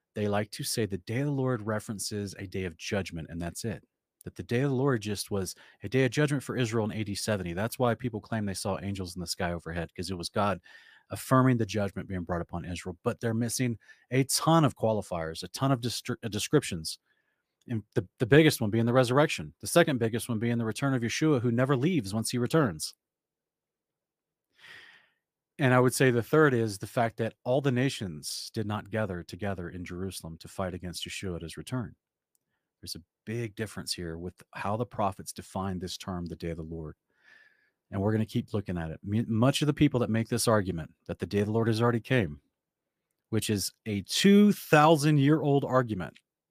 They like to say the day of the Lord references a day of judgment, and that's it. That the day of the Lord just was a day of judgment for Israel in AD 70. That's why people claim they saw angels in the sky overhead, because it was God. Affirming the judgment being brought upon Israel, but they're missing a ton of qualifiers, a ton of distri- descriptions. And the, the biggest one being the resurrection, the second biggest one being the return of Yeshua, who never leaves once he returns. And I would say the third is the fact that all the nations did not gather together in Jerusalem to fight against Yeshua at his return. There's a big difference here with how the prophets define this term, the day of the Lord. And we're going to keep looking at it. Much of the people that make this argument that the day of the Lord has already came, which is a 2,000 year old argument,